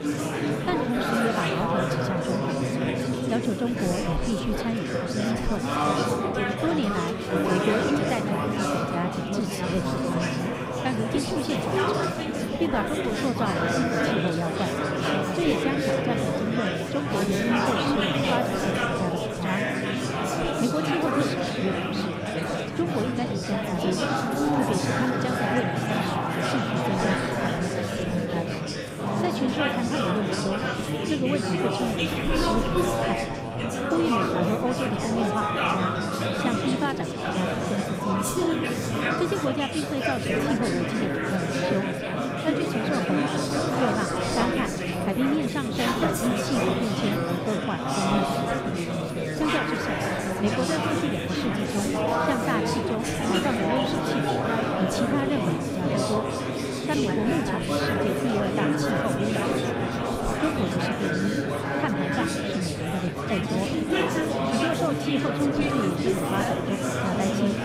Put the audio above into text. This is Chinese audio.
，但同时也把矛头指向中国。要求中国也必须参与融资行动。多年来，美国一直带头富裕国家抵制此类付款，但如今出现转折，并把中国塑造为新的气候妖怪。这也将挑战北京认为中国人应被视为发展中国家的主张。美国气候特使凯瑞表示，中国应该提供资金，特别是他们将在未来三十年继续增加排放量。在全球谈判的用语中。这个问题被称为损失和损害，呼吁美国和欧洲的工业化国家向低发展国家提供资金。这些国家并非造成气候危机的主要元凶，但却承受洪水、热浪、干旱、海平面上升等因气候变迁而恶化的灾难。相较之下，美国在过去两个世纪中向大气中排放的温室气体比其他任何国家都多，但美国目前是世界第二大气候污染源。中国则是第一，碳排放是美国的两倍多。许多受气候冲击最严重的发展中国家担心